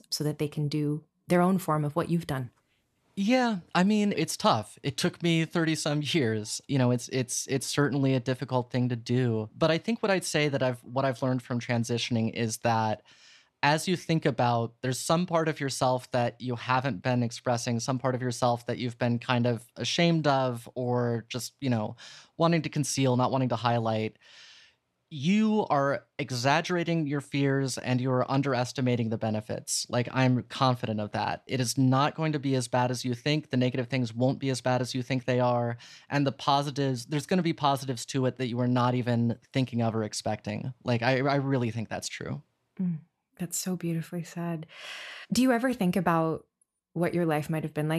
so that they can do their own form of what you've done? Yeah, I mean, it's tough. It took me 30 some years. You know, it's it's it's certainly a difficult thing to do, but I think what I'd say that I've what I've learned from transitioning is that as you think about there's some part of yourself that you haven't been expressing, some part of yourself that you've been kind of ashamed of, or just, you know, wanting to conceal, not wanting to highlight. You are exaggerating your fears and you're underestimating the benefits. Like I'm confident of that. It is not going to be as bad as you think. The negative things won't be as bad as you think they are. And the positives, there's going to be positives to it that you are not even thinking of or expecting. Like, I, I really think that's true. Mm. That's so beautifully said. Do you ever think about what your life might have been